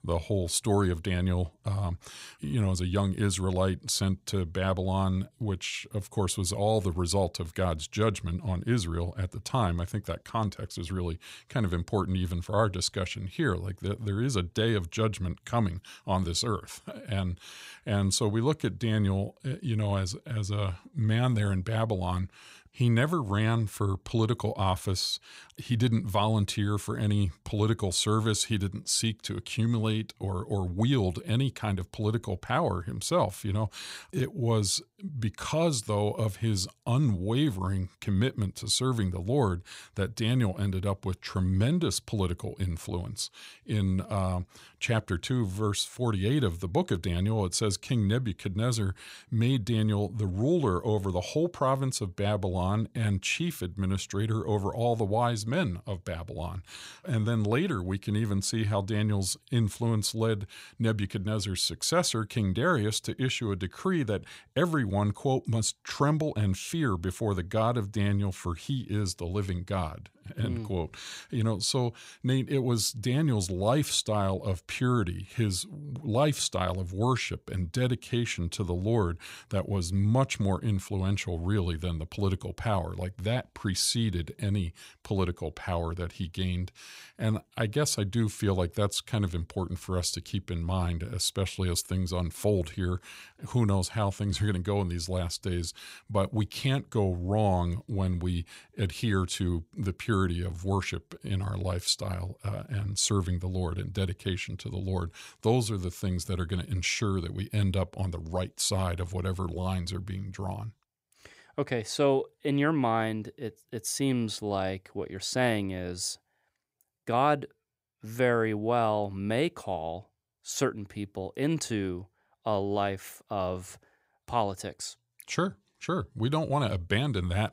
the whole story of Daniel, um, you know, as a young Israelite sent to Babylon, which of course was all the result of God's judgment on Israel at the time. I think that context is really kind of important, even for our discussion here. Like there is a day of judgment coming on this earth, and and so we look at Daniel, you know, as as a man there in Babylon he never ran for political office. he didn't volunteer for any political service. he didn't seek to accumulate or, or wield any kind of political power himself. you know, it was because, though, of his unwavering commitment to serving the lord that daniel ended up with tremendous political influence. in uh, chapter 2, verse 48 of the book of daniel, it says, king nebuchadnezzar made daniel the ruler over the whole province of babylon. And chief administrator over all the wise men of Babylon. And then later we can even see how Daniel's influence led Nebuchadnezzar's successor, King Darius, to issue a decree that everyone, quote, must tremble and fear before the God of Daniel, for he is the living God. End quote. Mm-hmm. You know, so Nate, it was Daniel's lifestyle of purity, his lifestyle of worship and dedication to the Lord that was much more influential, really, than the political power. Like that preceded any political power that he gained, and I guess I do feel like that's kind of important for us to keep in mind, especially as things unfold here. Who knows how things are going to go in these last days? But we can't go wrong when we adhere to the pure. Of worship in our lifestyle uh, and serving the Lord and dedication to the Lord. Those are the things that are going to ensure that we end up on the right side of whatever lines are being drawn. Okay, so in your mind, it, it seems like what you're saying is God very well may call certain people into a life of politics. Sure. Sure, we don't want to abandon that,